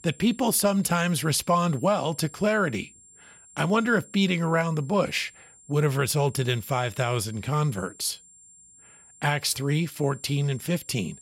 that people sometimes respond well to clarity. I wonder if beating around the bush would have resulted in 5000 converts. Acts 3:14 and 15.